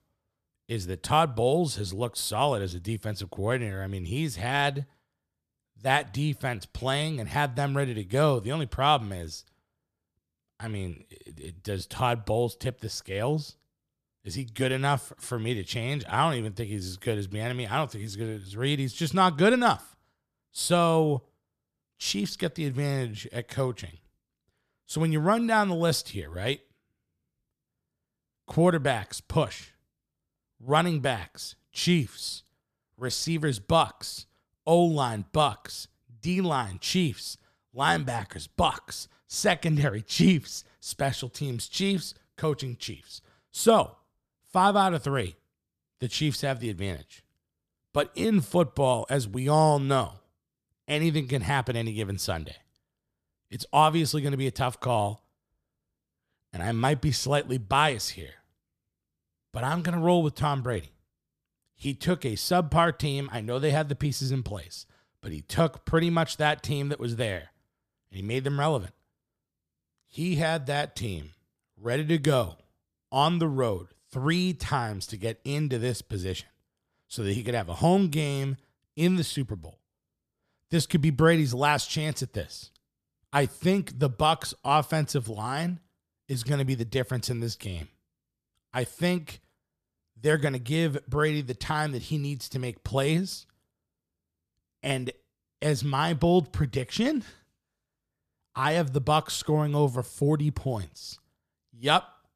is that Todd Bowles has looked solid as a defensive coordinator. I mean, he's had that defense playing and had them ready to go. The only problem is, I mean, it, it, does Todd Bowles tip the scales? Is he good enough for me to change? I don't even think he's as good as me. I don't think he's good as Reed. He's just not good enough. So Chiefs get the advantage at coaching. So when you run down the list here, right? Quarterbacks, push. Running backs, Chiefs. Receivers, Bucks. O-line, Bucks. D-line, Chiefs. Linebackers, Bucks. Secondary, Chiefs. Special teams, Chiefs. Coaching, Chiefs. So, Five out of three, the Chiefs have the advantage. But in football, as we all know, anything can happen any given Sunday. It's obviously going to be a tough call. And I might be slightly biased here, but I'm going to roll with Tom Brady. He took a subpar team. I know they had the pieces in place, but he took pretty much that team that was there and he made them relevant. He had that team ready to go on the road. Three times to get into this position, so that he could have a home game in the Super Bowl. This could be Brady's last chance at this. I think the Bucks' offensive line is going to be the difference in this game. I think they're going to give Brady the time that he needs to make plays. And as my bold prediction, I have the Bucks scoring over forty points. Yup.